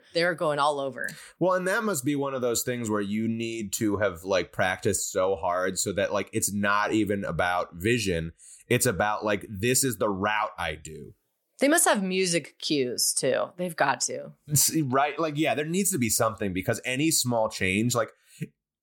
they're going all over well and that must be one of those things where you need to have like practiced so hard so that like it's not even about vision it's about like this is the route i do they must have music cues too they've got to See, right like yeah there needs to be something because any small change like